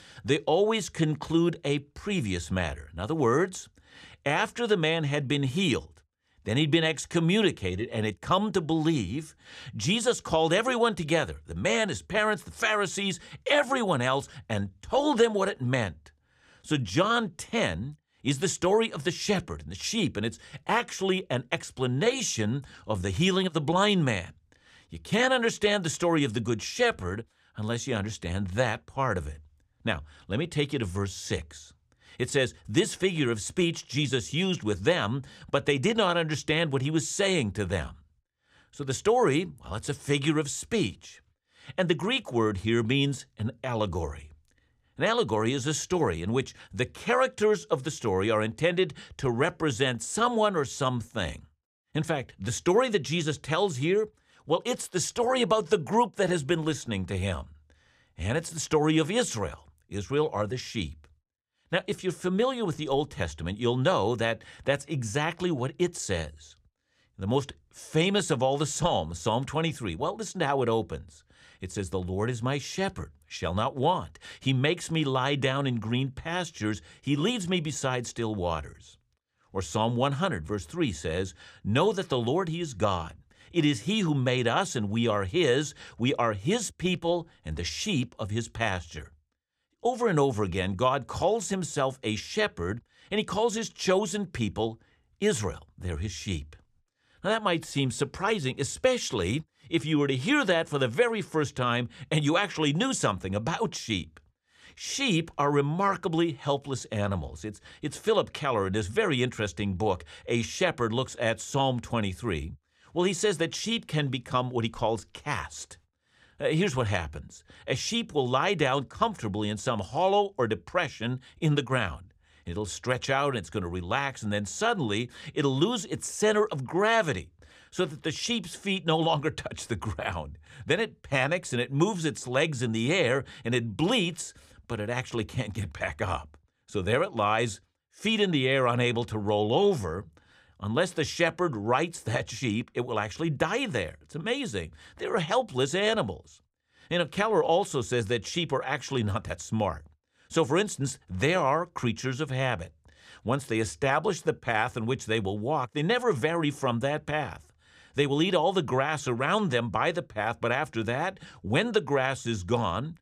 They always conclude a previous matter. In other words, after the man had been healed, then he'd been excommunicated and had come to believe, Jesus called everyone together the man, his parents, the Pharisees, everyone else, and told them what it meant. So, John 10. Is the story of the shepherd and the sheep, and it's actually an explanation of the healing of the blind man. You can't understand the story of the good shepherd unless you understand that part of it. Now, let me take you to verse 6. It says, This figure of speech Jesus used with them, but they did not understand what he was saying to them. So the story, well, it's a figure of speech. And the Greek word here means an allegory. An allegory is a story in which the characters of the story are intended to represent someone or something. In fact, the story that Jesus tells here, well, it's the story about the group that has been listening to him. And it's the story of Israel Israel are the sheep. Now, if you're familiar with the Old Testament, you'll know that that's exactly what it says. The most famous of all the Psalms, Psalm 23. Well, listen to how it opens. It says, The Lord is my shepherd, shall not want. He makes me lie down in green pastures. He leaves me beside still waters. Or Psalm 100, verse 3 says, Know that the Lord, He is God. It is He who made us, and we are His. We are His people and the sheep of His pasture. Over and over again, God calls Himself a shepherd, and He calls His chosen people Israel. They're His sheep. Now, that might seem surprising, especially if you were to hear that for the very first time and you actually knew something about sheep. Sheep are remarkably helpless animals. It's, it's Philip Keller in his very interesting book, A Shepherd Looks at Psalm 23. Well, he says that sheep can become what he calls cast. Uh, here's what happens a sheep will lie down comfortably in some hollow or depression in the ground. It'll stretch out, and it's going to relax, and then suddenly it'll lose its center of gravity, so that the sheep's feet no longer touch the ground. Then it panics and it moves its legs in the air, and it bleats, but it actually can't get back up. So there it lies, feet in the air, unable to roll over, unless the shepherd rights that sheep. It will actually die there. It's amazing. They're helpless animals. And you know, Keller also says that sheep are actually not that smart. So, for instance, there are creatures of habit. Once they establish the path in which they will walk, they never vary from that path. They will eat all the grass around them by the path. But after that, when the grass is gone,